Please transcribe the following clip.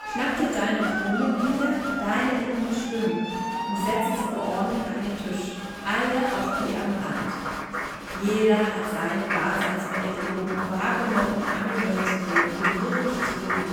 Schnapp dir deine Crewmitglieder, deine inneren Stimmen und setze sie geordnet an den Tisch. Alle, auch die am Rand. Jeder hat seine Daseinsberechtigung wahrgenommen und angehört zu werden, gewürdigt zu werden